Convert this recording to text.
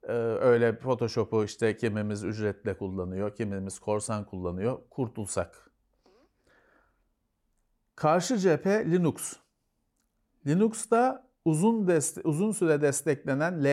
öyle Photoshop'u işte kimimiz ücretle kullanıyor, kimimiz korsan kullanıyor. Kurtulsak. Karşı cephe Linux. Linux'ta uzun deste- uzun süre desteklenen